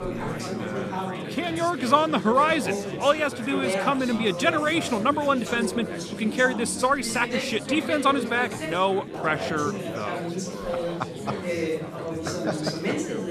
mind uh free. Cam York is on the horizon. All he has to do is come in and be a generational number one defenseman who can carry this sorry sack of shit. Defense on his back, no pressure though.